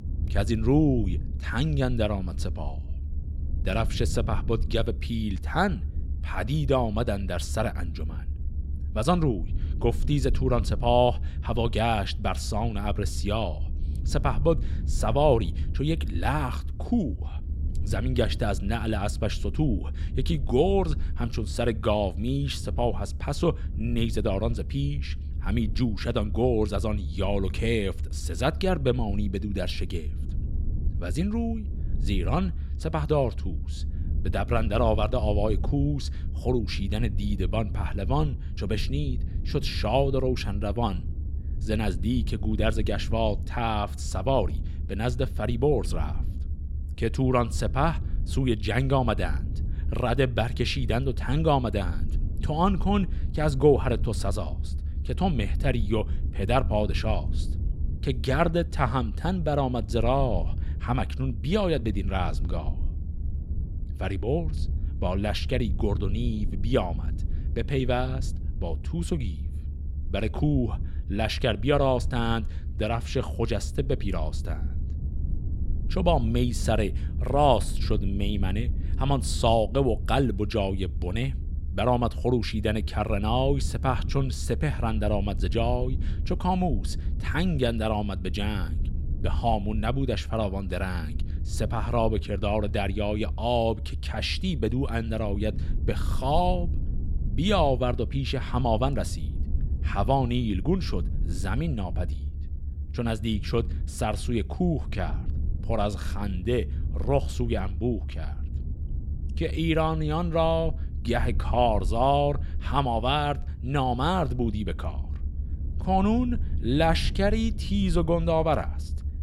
که از این روی تنگ اندر آمد سپاه درفش سپه بود گو پیل تن پدید آمدن در سر انجمن و از آن روی گفتی ز توران سپاه هوا گشت بر ساون ابر سیاه سپه بد سواری چو یک لخت کوه زمین گشته از نعل اسبش سطوح یکی گرز همچون سر گاومیش میش سپاه از پس و نیزه ز پیش همی جوشدان گرز از آن یال و کفت سزدگر به مانی به در شگفت و از این روی زیران سپهدار توس به دبرندر آورده آوای کوس خروشیدن دیدبان پهلوان چو بشنید شد شاد روشن روان زن از دی که گودرز گشوا تفت سواری به نزد فریبرز رفت که توران سپه سوی جنگ آمدند رد برکشیدند و تنگ آمدند تو آن کن که از گوهر تو سزاست که تو مهتری و پدر پادشاست که گرد تهمتن بر آمد زراح همکنون بیاید بدین رزمگاه فری با لشکری گرد و به پیوست با توس و گیف بر کوه لشکر بیاراستند راستند درفش خجسته بپیراستند چو با میسر راست شد میمنه همان ساقه و قلب و جای بنه برآمد خروشیدن کرنای سپه چون سپه در آمد ز جای چو کاموس تنگ در آمد به جنگ به هامون نبودش فراوان درنگ سپه را به کردار دریای آب که کشتی بدو دو اندر آید به خواب بیاورد و پیش هماون رسید هوا نیلگون شد زمین ناپدید چون از دیگ شد سرسوی کوه کرد پر از خنده رخ سوی انبوه کرد که ایرانیان را گه کارزار هماورد نامرد بودی به کار کانون لشکری تیز و گنداور است